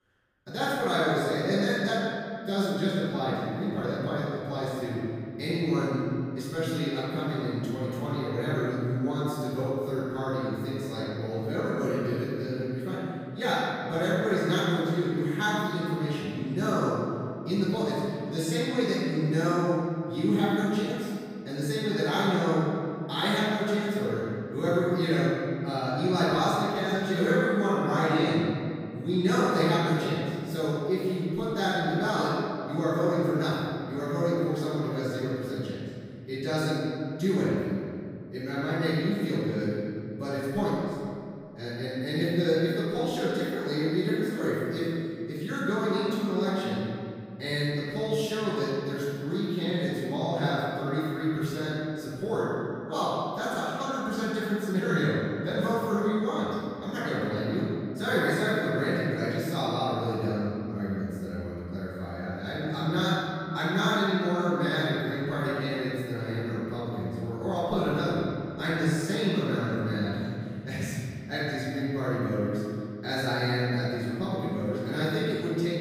that's what I always say, and that that doesn't just apply to the green party that applies to anyone especially upcoming in 2020 or whenever who, who wants to vote third party and thinks like well if everybody did it then it would be fine yeah but everybody's not going to do it you have the information you know in the poll it's the same way that you know you have no chance and the same way that i know i have no chance or whoever you know uh, eli bosnik has no chance whoever we want to write in we know they have no chance. So if you put that in your ballot, you are voting for nothing. You are voting for someone who has zero percent chance. It doesn't do anything. It might make you feel good, but it's pointless. And, and and if the if the polls show differently, it would be a different story. If if if you're going into an election and the polls show that there's three candidates who all have thirty three percent support, well, that's a hundred percent different scenario. Then vote for who you want. I'm not going to blame you. So anyway, sorry for the ranting, but I just saw a lot of really dumb arguments that I wanted to clarify. I, I'm, I'm not, I'm not any more mad at Green Party candidates than I am at Republicans. Or, or I'll put it another way: I'm the same amount of mad as at these Green Party voters as I am at these Republican voters, and I think it would